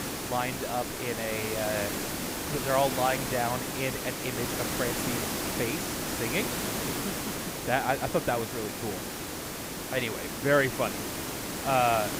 lined up in a. Uh... They're all lying down in an image of Francine's face singing. that I, I thought that was really cool. Anyway, very funny. Uh,